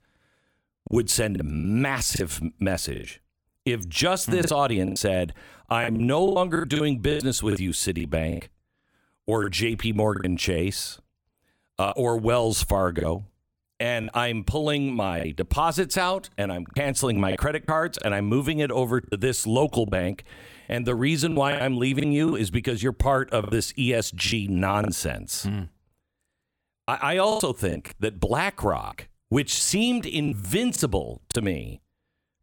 would send a massive message if just this audience said i'm no longer doing business with you citibank or jp morgan chase uh, or wells fargo and i'm pulling my deposits out and i'm canceling my credit cards and i'm moving it over to this local bank and the reason why i'm leaving you is because you're part of this esg nonsense mm. I-, I also think that blackrock which seemed invincible to me